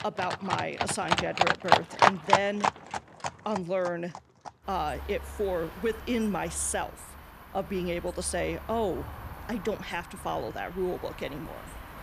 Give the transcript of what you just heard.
about my assigned gender at birth, and then unlearn uh, it for within myself of being able to say, "Oh, I don't have to follow that rule book anymore.